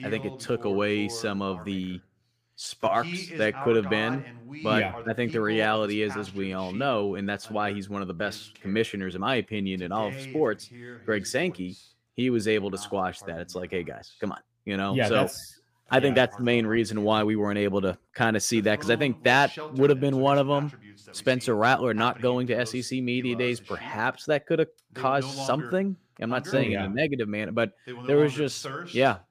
i think it took away some of the sparks that could have been but yeah. i think the reality is as we all know and that's why he's one of the best commissioners in my opinion in all of sports greg sankey he was able to squash that it's like hey guys come on you know yeah, so i think yeah. that's the main reason why we weren't able to kind of see that because i think that would have been one of them spencer rattler not going to sec media days perhaps that could have caused something i'm not saying oh, yeah. in a negative manner but there was just, yeah.